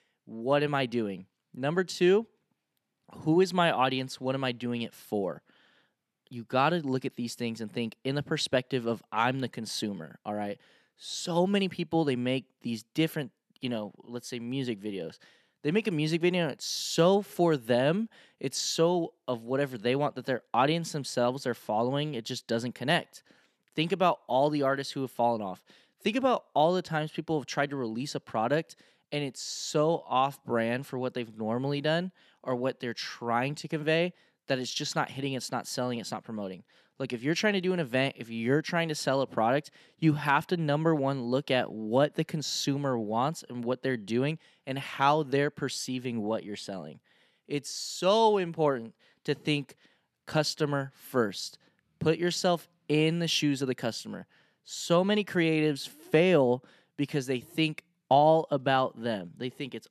what am i doing? Number 2 who is my audience? What am i doing it for? You got to look at these things and think in the perspective of I'm the consumer, all right? So many people they make these different, you know, let's say music videos. They make a music video and it's so for them, it's so of whatever they want that their audience themselves are following, it just doesn't connect. Think about all the artists who have fallen off. Think about all the times people have tried to release a product and it's so off brand for what they've normally done or what they're trying to convey that it's just not hitting, it's not selling, it's not promoting. Like, if you're trying to do an event, if you're trying to sell a product, you have to number one look at what the consumer wants and what they're doing and how they're perceiving what you're selling. It's so important to think customer first, put yourself in the shoes of the customer. So many creatives fail because they think all about them. They think it's